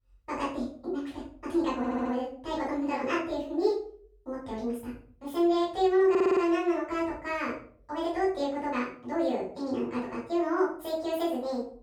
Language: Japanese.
分かっていなくてまとにかくおめでたいことなんだろうなっていうふうに思っておりました先礼というものが何なのかとかおめでとうっていうことがどういう意味なのかとかっていうのを追求せずに